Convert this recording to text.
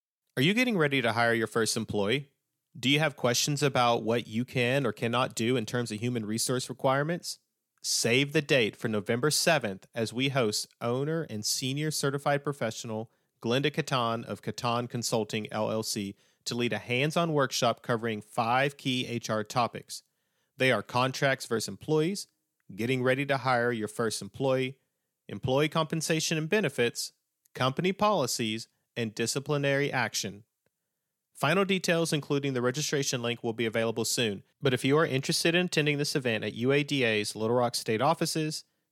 Are you getting ready to hire your first employee? Do you have questions about what you can or cannot do in terms of human resource requirements? Save the date for November 7th as we host owner and senior certified professional Glenda Catan of Catan Consulting LLC to lead a hands on workshop covering five key HR topics. They are contracts versus employees, getting ready to hire your first employee, employee compensation and benefits, company policies, and disciplinary action. Final details, including the registration link, will be available soon. But if you are interested in attending this event at UADA's Little Rock State Offices,